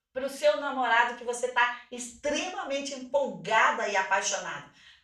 para o seu namorado que você está extremamente empolgada e apaixonada?